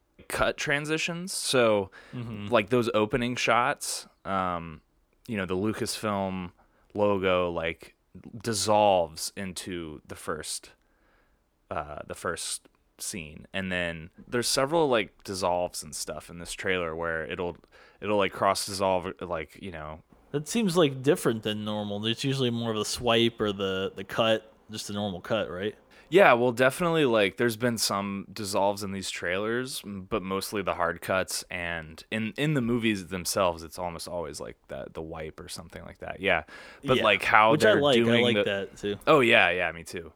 cut transitions so mm-hmm. like those opening shots um, you know the Lucasfilm logo like dissolves into the first uh, the first scene and then there's several like dissolves and stuff in this trailer where it'll it'll like cross dissolve like you know that seems like different than normal it's usually more of a swipe or the the cut just a normal cut right yeah well definitely like there's been some dissolves in these trailers but mostly the hard cuts and in in the movies themselves it's almost always like that the wipe or something like that yeah but yeah. like how they i like, doing I like the... that too oh yeah yeah me too